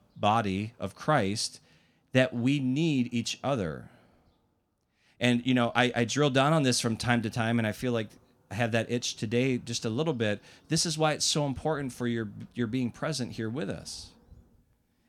body of christ that we need each other and you know i, I drill down on this from time to time and i feel like i have that itch today just a little bit this is why it's so important for your, your being present here with us